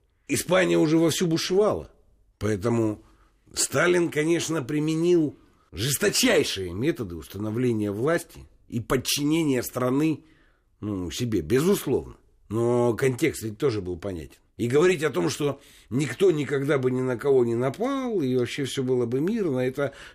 Испания уже вовсю бушевала. Поэтому Сталин, конечно, применил жесточайшие методы установления власти и подчинения страны ну, себе, безусловно. Но контекст ведь тоже был понятен. И говорить о том, что никто никогда бы ни на кого не напал, и вообще все было бы мирно, это